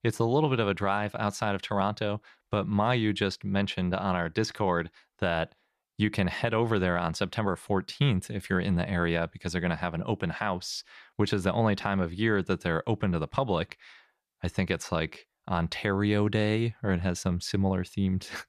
It's a little bit of a drive outside of Toronto, but Mayu just mentioned on our Discord that you can head over there on September 14th if you're in the area because they're going to have an open house, which is the only time of year that they're open to the public. I think it's like Ontario Day, or it has some similar themed